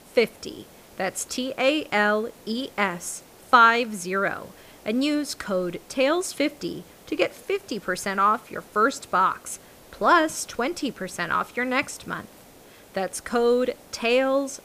That's T-A-L-E-S five zero, and use code TAILS50 to get 50% off your first box plus 20% off your next month. That's code TAILS50